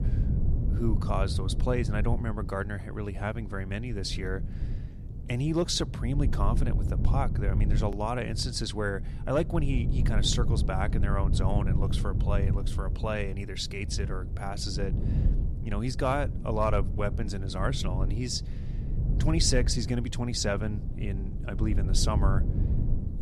who caused those plays. And I don't remember Gardner really having very many this year. And he looks supremely confident with the puck there. I mean, there's a lot of instances where I like when he he kind of circles back in their own zone and looks for a play looks for a play and either skates it or passes it. You know, he's got a lot of weapons in his arsenal, and he's 26. He's going to be 27 in I believe in the summer